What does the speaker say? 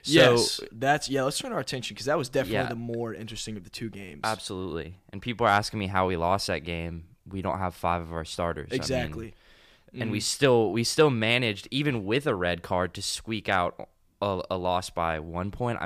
So yes, that's, yeah, let's turn our attention because that was definitely yeah. the more interesting of the two games. Absolutely. And people are asking me how we lost that game. We don't have five of our starters. Exactly. I mean, mm-hmm. And we still, we still managed, even with a red card, to squeak out a, a loss by one point.